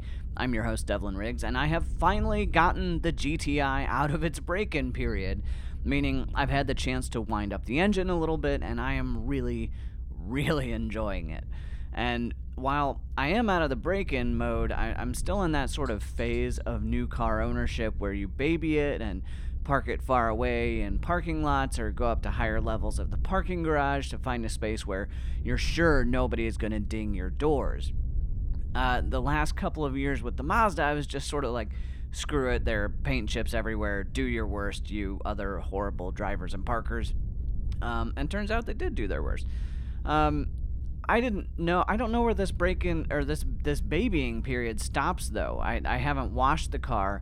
I'm your host, Devlin Riggs, and I have finally gotten the GTI out of its break-in period. Meaning I've had the chance to wind up the engine a little bit, and I am really, really enjoying it. And while I am out of the break-in mode. I, I'm still in that sort of phase of new car ownership where you baby it and park it far away in parking lots or go up to higher levels of the parking garage to find a space where you're sure nobody is going to ding your doors. Uh, the last couple of years with the Mazda I was just sort of like, screw it, there are paint chips everywhere. Do your worst, you other horrible drivers and parkers. Um, and turns out they did do their worst. Um, i didn't know i don't know where this break in or this this babying period stops though I, I haven't washed the car